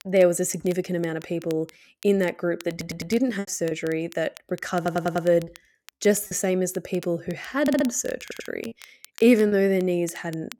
there was a significant amount of people in that group that didn't have surgery that recovered just the same as the people who had surgery even though their knees hadn't